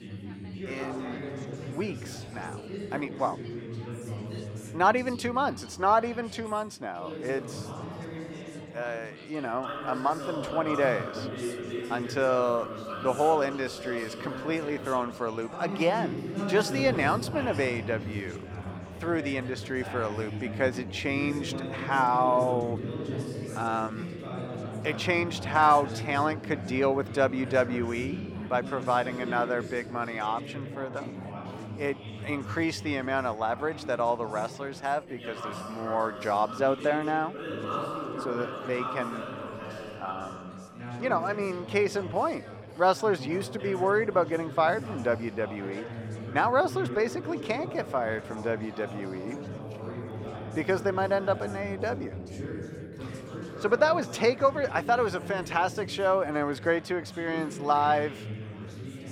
in weeks now. I mean, well, not even two months. It's not even two months now. It's, uh, you know, a month and 20 days until the whole industry is completely thrown for a loop. Again, just the announcement of AEW threw the industry for a loop because it changed how. Um, it changed how talent could deal with WWE by providing another big money option for them. It increased the amount of leverage that all the wrestlers have because there's more jobs out there now. So that they can, um, you know, I mean, case in point. Wrestlers used to be worried about getting fired from WWE. Now wrestlers basically can't get fired from WWE because they might end up in AEW. So, but that was TakeOver. I thought it was a fantastic show and it was great to experience live.